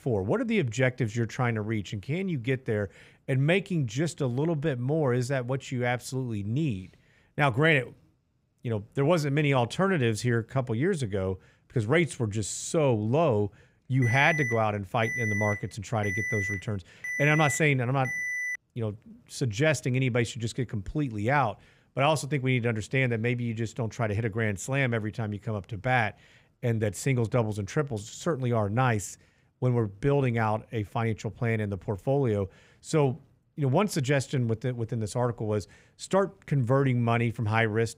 What are the objectives you're trying to reach and can you get there? And making just a little bit more is that what you absolutely need? Now granted, you know, there wasn't many alternatives here a couple of years ago because rates were just so low. You had to go out and fight in the markets and try to get those returns. And I'm not saying that I'm not, you know, suggesting anybody should just get completely out. But I also think we need to understand that maybe you just don't try to hit a grand slam every time you come up to bat. And that singles, doubles and triples certainly are nice when we're building out a financial plan in the portfolio. So, you know, one suggestion within, within this article was start converting money from high